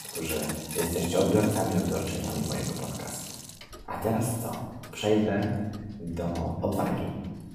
którzy jesteście odbiorcami, odbiorczyniami mojego podcastu. A teraz co? Przejdę do odwagi.